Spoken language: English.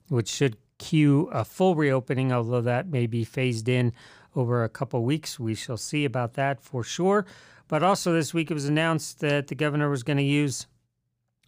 which should cue a full reopening although that may be phased in over a couple weeks we shall see about that for sure but also this week it was announced that the governor was going to use